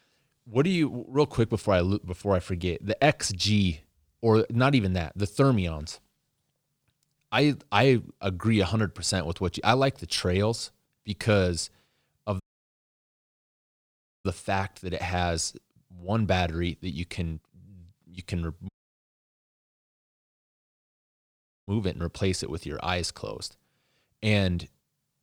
What do you real quick before I before I forget the XG or not even that the thermions. I I agree hundred percent with what you. I like the trails because of the fact that it has one battery that you can you can remove it and replace it with your eyes closed, and